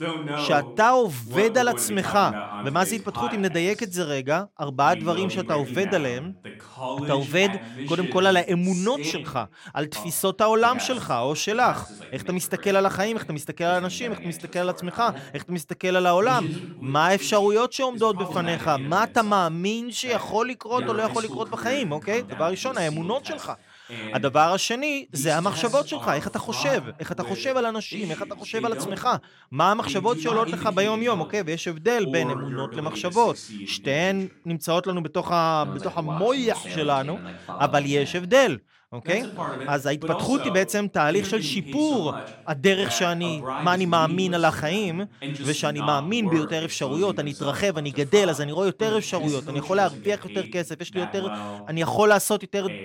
שאתה עובד על עצמך, ומה זה התפתחות? אם נדייק את זה רגע, ארבעה דברים שאתה עובד עליהם, אתה עובד קודם כל על האמונות שלך, על תפיסות העולם שלך או שלך, איך אתה מסתכל על החיים, איך אתה מסתכל על אנשים, איך אתה מסתכל על עצמך, איך אתה מסתכל על העולם, מה האפשרויות שעומדות בפניך, מה אתה מאמין שיכול לקרות או לא יכול לקרות בחיים, אוקיי? דבר ראשון, האמונות שלך. הדבר השני זה המחשבות שלך, איך אתה חושב, איך אתה חושב על אנשים, איך אתה חושב על עצמך, מה המחשבות שעולות לך ביום יום, אוקיי, ויש הבדל בין אמונות למחשבות, שתיהן נמצאות לנו בתוך, ה... בתוך המויח שלנו, אבל יש הבדל, אוקיי, אז ההתפתחות היא בעצם תהליך של שיפור. הדרך שאני, מה אני מאמין על החיים, ושאני מאמין ביותר אפשרויות, אני אתרחב, אני גדל, אז אני רואה יותר אפשרויות, אני יכול להרוויח יותר כסף, יש לי יותר, אני יכול לעשות יותר